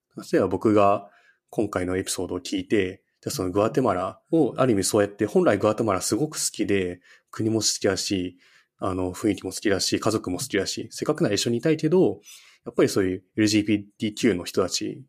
。例えば僕が、今回のエピソードを聞いて、そのグアテマラをある意味そうやって、本来グアテマラすごく好きで、国も好きだし、あの、雰囲気も好きだし、家族も好きだし、せっかくなら一緒にいたいけど、やっぱりそういう LGBTQ の人たち